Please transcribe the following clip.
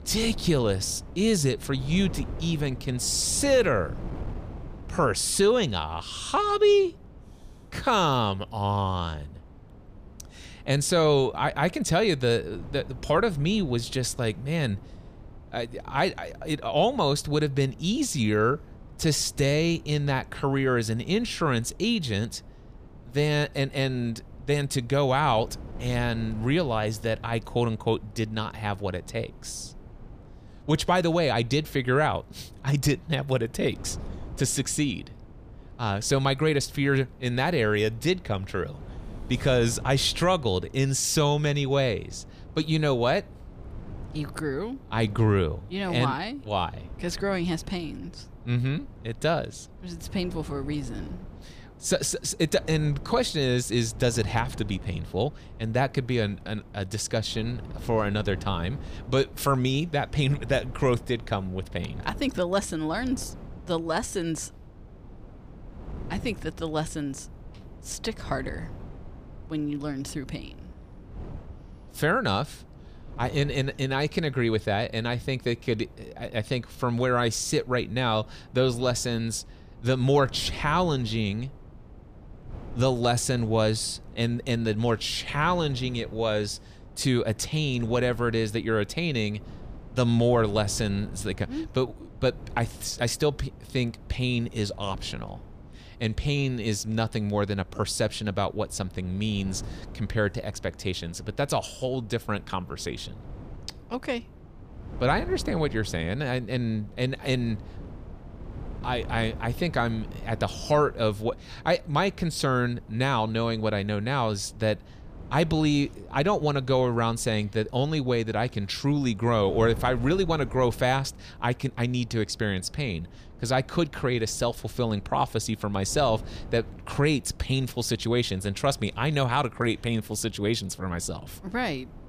is it for you to even consider pursuing a hobby? Come on. And so I, I can tell you the, the the part of me was just like, man, I, I, I it almost would have been easier to stay in that career as an insurance agent than, and and than to go out and realized that i quote unquote did not have what it takes which by the way i did figure out i didn't have what it takes to succeed uh, so my greatest fear in that area did come true because i struggled in so many ways but you know what you grew i grew you know and why why because growing has pains mm-hmm it does because it's painful for a reason so, so, so it, and the question is is does it have to be painful? And that could be an, an, a discussion for another time. But for me, that pain that growth did come with pain. I think the lesson learns the lessons. I think that the lessons stick harder when you learn through pain. Fair enough, I and, and, and I can agree with that. And I think that could I, I think from where I sit right now, those lessons the more challenging. The lesson was, and and the more challenging it was to attain whatever it is that you're attaining, the more lessons. They come. Mm. But but I th- I still p- think pain is optional, and pain is nothing more than a perception about what something means compared to expectations. But that's a whole different conversation. Okay, but I understand what you're saying, and and and and. I, I, I think I'm at the heart of what I my concern now, knowing what I know now, is that I believe I don't want to go around saying the only way that I can truly grow, or if I really want to grow fast, I can I need to experience pain because I could create a self fulfilling prophecy for myself that creates painful situations, and trust me, I know how to create painful situations for myself. Right,